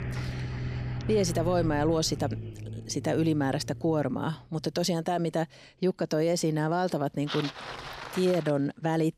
vie sitä voimaa ja luo sitä sitä ylimääräistä kuormaa. Mutta tosiaan tämä, mitä Jukka toi esiin, nämä valtavat tiedon